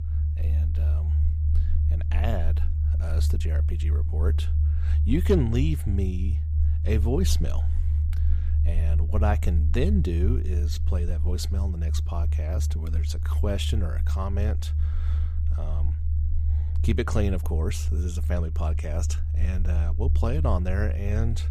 and um, and add us uh, the jrpg report you can leave me a voicemail, and what I can then do is play that voicemail in the next podcast. Whether it's a question or a comment, um, keep it clean, of course. This is a family podcast, and uh, we'll play it on there. And